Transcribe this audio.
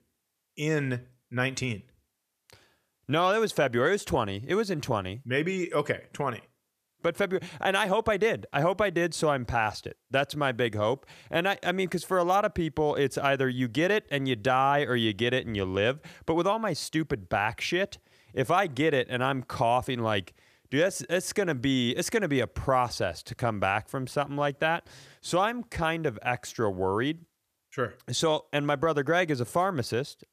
in nineteen. No, that was February. It was twenty. It was in twenty. Maybe okay, twenty but february and i hope i did i hope i did so i'm past it that's my big hope and i, I mean because for a lot of people it's either you get it and you die or you get it and you live but with all my stupid back shit if i get it and i'm coughing like dude it's that's, that's gonna be it's gonna be a process to come back from something like that so i'm kind of extra worried sure so and my brother greg is a pharmacist